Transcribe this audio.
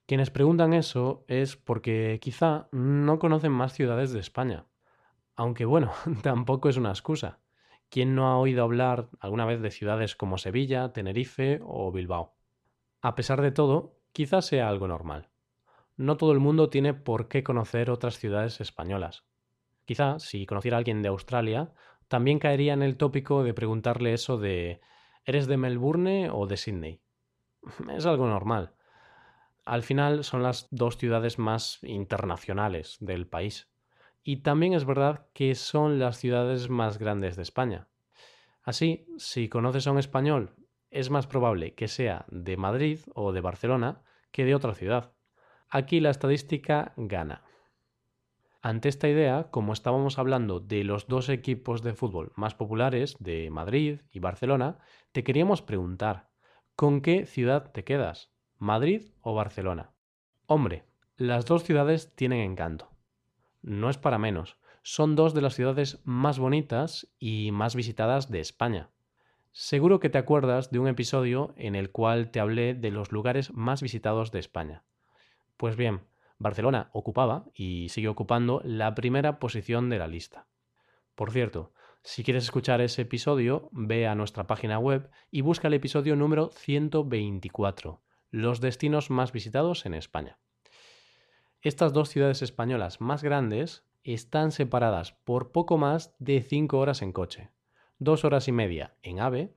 Quienes preguntan eso es porque quizá no conocen más ciudades de España. Aunque bueno, tampoco es una excusa. ¿Quién no ha oído hablar alguna vez de ciudades como Sevilla, Tenerife o Bilbao? A pesar de todo, quizá sea algo normal. No todo el mundo tiene por qué conocer otras ciudades españolas. Quizá si conociera a alguien de Australia, también caería en el tópico de preguntarle eso de ¿eres de Melbourne o de Sydney? Es algo normal. Al final son las dos ciudades más internacionales del país y también es verdad que son las ciudades más grandes de España. Así, si conoces a un español es más probable que sea de Madrid o de Barcelona que de otra ciudad. Aquí la estadística gana. Ante esta idea, como estábamos hablando de los dos equipos de fútbol más populares de Madrid y Barcelona, te queríamos preguntar, ¿con qué ciudad te quedas? ¿Madrid o Barcelona? Hombre, las dos ciudades tienen encanto. No es para menos, son dos de las ciudades más bonitas y más visitadas de España. Seguro que te acuerdas de un episodio en el cual te hablé de los lugares más visitados de España. Pues bien, Barcelona ocupaba y sigue ocupando la primera posición de la lista. Por cierto, si quieres escuchar ese episodio, ve a nuestra página web y busca el episodio número 124, los destinos más visitados en España. Estas dos ciudades españolas más grandes están separadas por poco más de 5 horas en coche. Dos horas y media en Ave,